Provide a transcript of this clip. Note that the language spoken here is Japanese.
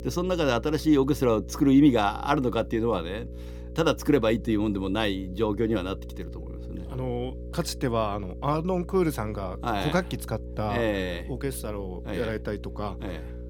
で、その中で新しいオーケストラを作る意味があるのかっていうのはねただ作ればいいというもんでもない状況にはなってきてると思いますよね。あのかつてはあのアーノンクールさんが古楽器使ったオーケストラをやられたりとか、はいええ